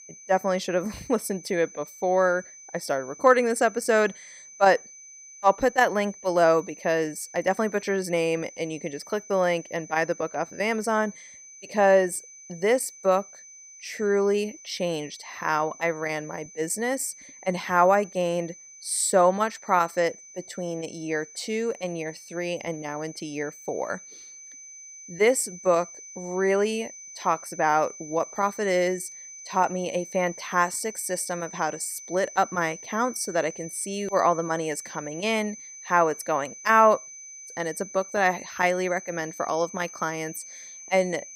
I definitely should have listened to it before I started recording this episode, but I'll put that link below because I definitely butchered his name and you can just click the link and buy the book off of Amazon because this book truly changed how I ran my business and how I gained so much profit between year two and year three, and now into year four. This book really talks about what profit is, taught me a fantastic system of how to split up my accounts so that I can see where all the money is coming in, how it's going out, and it's a book that I highly recommend for all of my clients. And